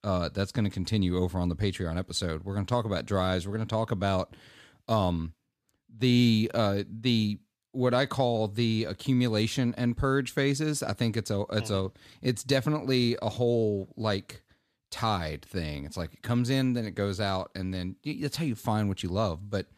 uh, that's going to continue over on the patreon episode we're gonna talk about drives we're gonna talk about um, the uh, the what i call the accumulation and purge phases i think it's a it's a it's definitely a whole like tide thing it's like it comes in then it goes out and then that's how you find what you love but